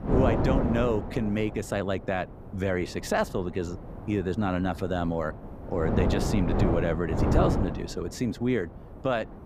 who I don't know can make a site like that very successful because either there's not enough of them or or they just seem to do whatever it is he tells them to do. So it seems weird but